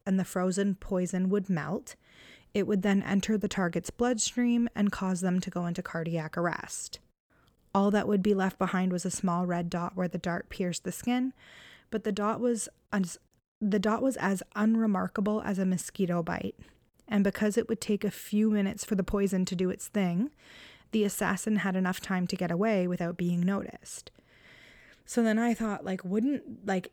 and the frozen poison would melt. It would then enter the target's bloodstream and cause them to go into cardiac arrest. All that would be left behind was a small red dot where the dart pierced the skin, but the dot was as, the dot was as unremarkable as a mosquito bite. And because it would take a few minutes for the poison to do its thing, the assassin had enough time to get away without being noticed. So then I thought, like, wouldn't like